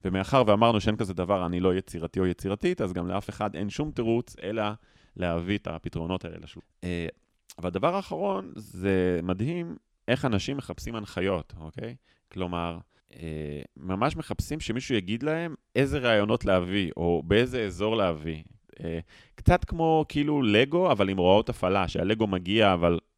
ומאחר ואמרנו שאין כזה דבר, אני לא יצירתי או יצירתית, אז גם לאף אחד אין שום תירוץ אלא... להביא את הפתרונות האלה לשלוח. אבל uh, דבר אחרון, זה מדהים איך אנשים מחפשים הנחיות, אוקיי? Okay? כלומר, uh, ממש מחפשים שמישהו יגיד להם איזה רעיונות להביא, או באיזה אזור להביא. Uh, קצת כמו כאילו לגו, אבל עם רעות הפעלה. שהלגו מגיע, אבל